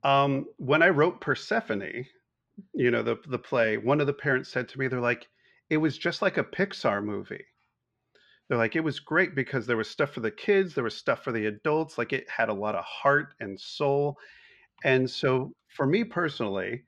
Um, when I wrote Persephone, you know the the play one of the parents said to me they're like it was just like a Pixar movie they're like it was great because there was stuff for the kids there was stuff for the adults like it had a lot of heart and soul and so for me personally